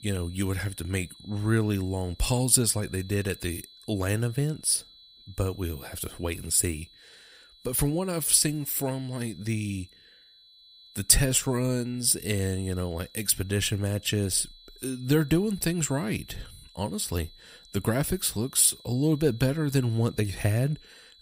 you know, you would have to make really long pauses like they did at the LAN events. But we'll have to wait and see. But from what I've seen from like the the test runs and you know like expedition matches they're doing things right honestly the graphics looks a little bit better than what they had